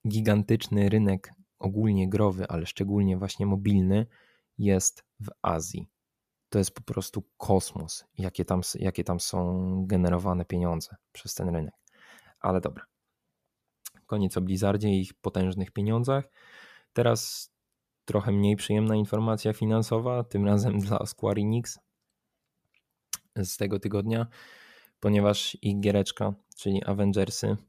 gigantyczny rynek ogólnie growy, ale szczególnie właśnie mobilny jest w Azji. To jest po prostu kosmos jakie tam, jakie tam są generowane pieniądze przez ten rynek. Ale dobra. Koniec o Blizzardzie i ich potężnych pieniądzach. Teraz Trochę mniej przyjemna informacja finansowa, tym razem dla Square Enix z tego tygodnia, ponieważ ich czyli Avengersy,